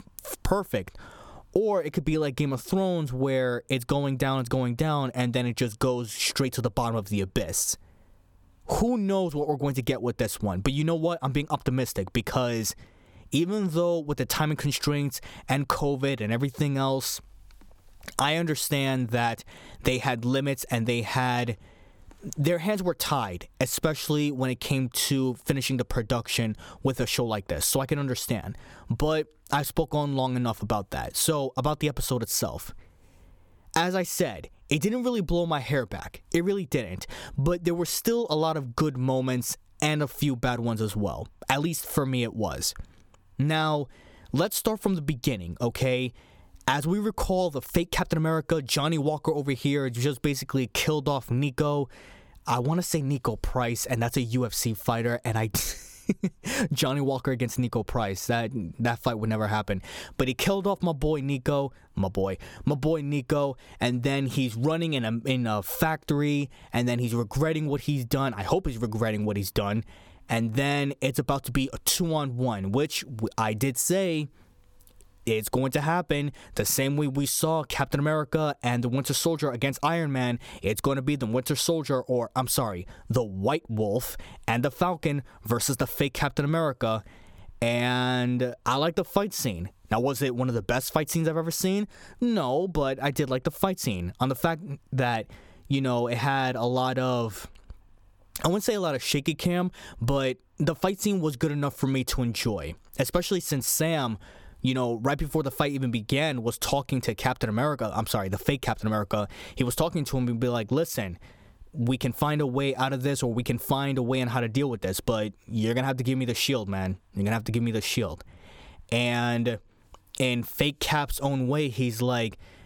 perfect. Or it could be like Game of Thrones, where it's going down, it's going down, and then it just goes straight to the bottom of the abyss. Who knows what we're going to get with this one? But you know what? I'm being optimistic because. Even though with the timing constraints and COVID and everything else, I understand that they had limits and they had, their hands were tied, especially when it came to finishing the production with a show like this. So I can understand, but I spoke on long enough about that. So about the episode itself, as I said, it didn't really blow my hair back. It really didn't, but there were still a lot of good moments and a few bad ones as well. At least for me, it was. Now, let's start from the beginning, okay? As we recall the fake Captain America, Johnny Walker over here, just basically killed off Nico, I want to say Nico Price, and that's a UFC fighter and I t- Johnny Walker against Nico Price. That that fight would never happen. But he killed off my boy Nico, my boy. My boy Nico, and then he's running in a in a factory and then he's regretting what he's done. I hope he's regretting what he's done. And then it's about to be a two on one, which I did say it's going to happen the same way we saw Captain America and the Winter Soldier against Iron Man. It's going to be the Winter Soldier, or I'm sorry, the White Wolf and the Falcon versus the fake Captain America. And I like the fight scene. Now, was it one of the best fight scenes I've ever seen? No, but I did like the fight scene. On the fact that, you know, it had a lot of. I wouldn't say a lot of shaky cam, but the fight scene was good enough for me to enjoy. Especially since Sam, you know, right before the fight even began, was talking to Captain America. I'm sorry, the fake Captain America. He was talking to him and be like, listen, we can find a way out of this, or we can find a way on how to deal with this, but you're going to have to give me the shield, man. You're going to have to give me the shield. And in fake cap's own way, he's like,